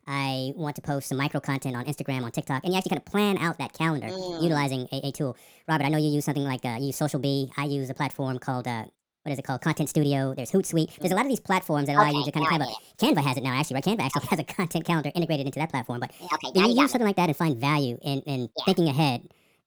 i want to post some micro content on instagram on tiktok and you actually kind of plan out that calendar mm. utilizing a, a tool robert i know you use something like uh, you use social b i use a platform called uh, what is it called? Content Studio. There's Hootsuite. There's a lot of these platforms that allow okay. you to kind of have a it. Canva has it now, actually, right? Canva actually okay. has a content calendar integrated into that platform. But yeah, okay. do now you, you got use me. something like that and find value in, in yeah. thinking ahead. And,